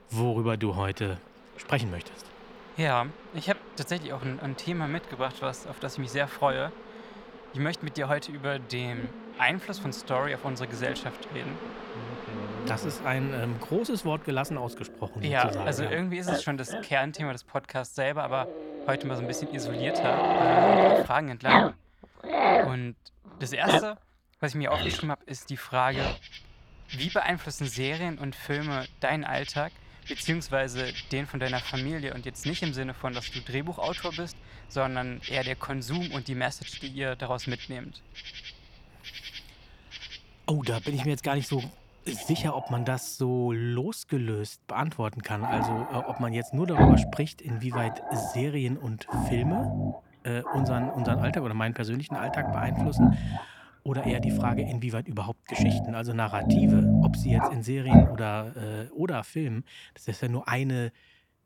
worüber du heute sprechen möchtest. Ja, ich habe tatsächlich auch ein Thema mitgebracht, was auf das ich mich sehr freue. Ich möchte mit dir heute über den Einfluss von Story auf unsere Gesellschaft reden. Das ist ein ähm, großes Wort gelassen ausgesprochen, sozusagen. Ja, zu sagen. also ja. irgendwie ist es schon das Kernthema des Podcasts selber, aber heute mal so ein bisschen isolierter äh, ein paar Fragen entlang. Und das erste, was ich mir aufgeschrieben habe, ist die Frage wie beeinflussen Serien und Filme deinen Alltag bzw. den von deiner Familie und jetzt nicht im Sinne von, dass du Drehbuchautor bist, sondern eher der Konsum und die Message, die ihr daraus mitnehmt? Oh, da bin ich mir jetzt gar nicht so sicher, ob man das so losgelöst beantworten kann. Also äh, ob man jetzt nur darüber spricht, inwieweit Serien und Filme äh, unseren, unseren Alltag oder meinen persönlichen Alltag beeinflussen. Oder eher die Frage, inwieweit überhaupt Geschichten, also Narrative, ob sie jetzt in Serien oder, äh, oder Filmen, das ist ja nur eine